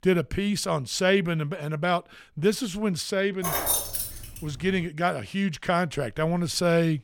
did a piece on Saban and about this is when Saban was getting got a huge contract. I want to say